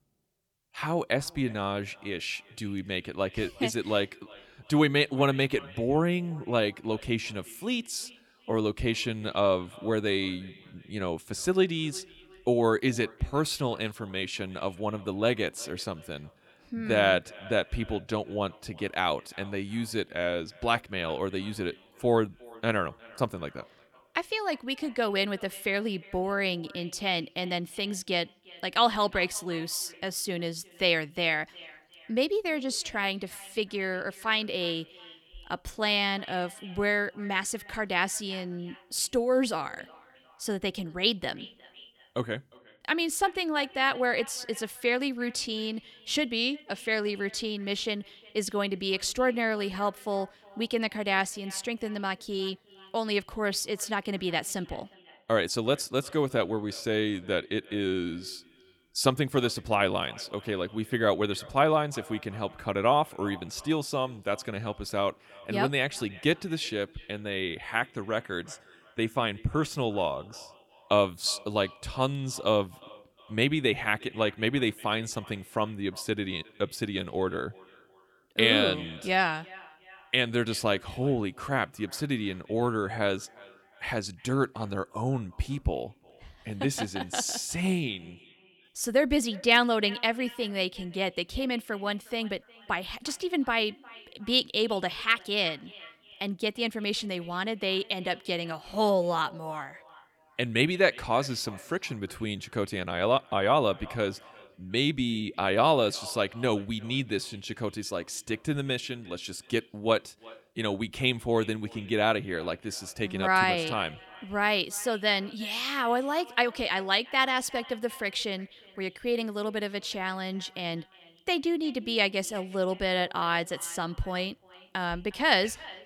How espionage ish do we make it? Like, it, is it like? Do we ma- want to make it boring? Like location of fleets or location of where they you know facilities or is it personal information of one of the legates or something hmm. that that people don't want to get out and they use it as blackmail or they use it for I don't know something like that I feel like we could go in with a fairly boring intent and then things get like all hell breaks loose as soon as they're there maybe they're just trying to figure or find a a plan of where massive Cardassian stores are so that they can raid them. Okay. I mean something like that where it's it's a fairly routine should be a fairly routine mission is going to be extraordinarily helpful. Weaken the Cardassians, strengthen the Maquis, only of course it's not gonna be that simple. Alright, so let's let's go with that where we say that it is something for the supply lines. Okay, like we figure out where the supply lines if we can help cut it off or even steal some, that's going to help us out. And yep. when they actually get to the ship and they hack the records, they find personal logs of like tons of maybe they hack it like maybe they find something from the obsidian obsidian order. Ooh, and yeah. And they're just like, "Holy crap, the obsidian order has has dirt on their own people." And this is insane. So they're busy downloading everything they can get. They came in for one thing, but by just even by being able to hack in and get the information they wanted, they end up getting a whole lot more. And maybe that causes some friction between Chicote and Ayala, Ayala because maybe Ayala is just like, "No, we need this," and is like, "Stick to the mission. Let's just get what you know we came for. Then we can get out of here. Like this is taking right. up too much time." Right, so then, yeah, well, I like I, okay, I like that aspect of the friction where you're creating a little bit of a challenge, and they do need to be, I guess, a little bit at odds at some point um, because